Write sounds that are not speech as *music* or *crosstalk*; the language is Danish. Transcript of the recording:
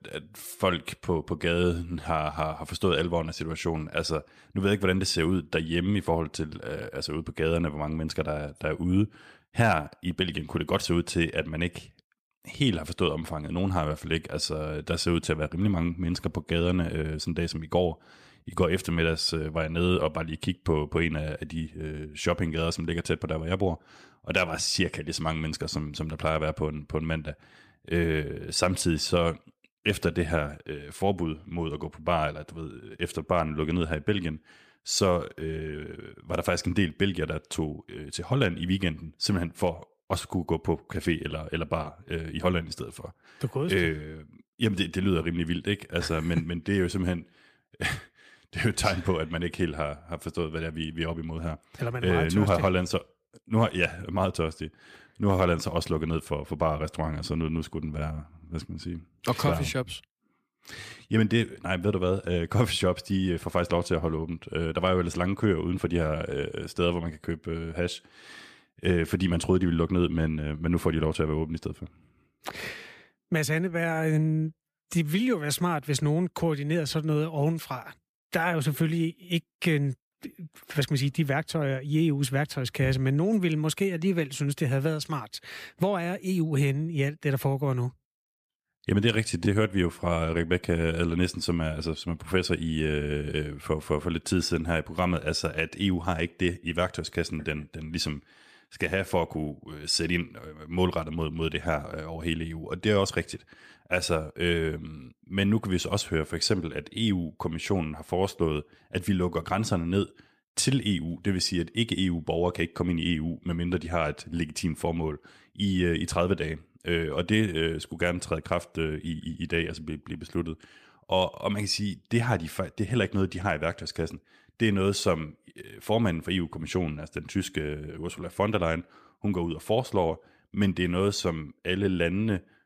at folk på, på gaden har har, har forstået alvoren af situationen Altså nu ved jeg ikke hvordan det ser ud derhjemme i forhold til øh, altså ude på gaderne hvor mange mennesker der er, der er ude Her i Belgien kunne det godt se ud til at man ikke helt har forstået omfanget, nogen har i hvert fald ikke Altså der ser ud til at være rimelig mange mennesker på gaderne øh, sådan en dag som i går i går eftermiddags øh, var jeg nede og bare lige kigge på på en af, af de øh, shoppinggader som ligger tæt på der hvor jeg bor. Og der var cirka lige så mange mennesker som, som der plejer at være på en, på en mandag. Øh, samtidig så efter det her øh, forbud mod at gå på bar eller du ved efter barnen lukket ned her i Belgien, så øh, var der faktisk en del belgier der tog øh, til Holland i weekenden, simpelthen for også kunne gå på café eller eller bar øh, i Holland i stedet for. Du øh, jamen det, det lyder rimelig vildt, ikke? Altså, men men det er jo simpelthen *laughs* Det er jo et tegn på, at man ikke helt har, har forstået, hvad det er, vi er oppe imod her. Eller man er meget uh, nu har, nu har Ja, meget tørstig. Nu har Holland så også lukket ned for, for bare restauranter, så altså nu, nu skulle den være, hvad skal man sige? Og shops. Ja. Jamen det, nej ved du hvad, uh, Coffee shops de får faktisk lov til at holde åbent. Uh, der var jo ellers lange køer uden for de her uh, steder, hvor man kan købe uh, hash, uh, fordi man troede, de ville lukke ned, men, uh, men nu får de lov til at være åbent i stedet for. Mads Anneberg, de ville jo være smart, hvis nogen koordinerer sådan noget ovenfra der er jo selvfølgelig ikke hvad skal man sige, de værktøjer i EU's værktøjskasse, men nogen ville måske alligevel synes, det havde været smart. Hvor er EU henne i alt det, der foregår nu? Jamen det er rigtigt, det hørte vi jo fra Rebecca eller som er, altså, som er professor i, øh, for, for, for, lidt tid siden her i programmet, altså at EU har ikke det i værktøjskassen, den, den ligesom, skal have for at kunne sætte ind målretter mod det her over hele EU. Og det er også rigtigt. Altså, øh, men nu kan vi så også høre for eksempel, at EU-kommissionen har foreslået, at vi lukker grænserne ned til EU, det vil sige, at ikke-EU-borgere kan ikke komme ind i EU, medmindre de har et legitimt formål i, øh, i 30 dage. Øh, og det øh, skulle gerne træde kraft øh, i, i dag, altså blive besluttet. Og, og man kan sige, at det, de, det er heller ikke noget, de har i værktøjskassen. Det er noget, som formanden for EU-kommissionen, altså den tyske Ursula von der Leyen, hun går ud og foreslår, men det er noget, som alle landene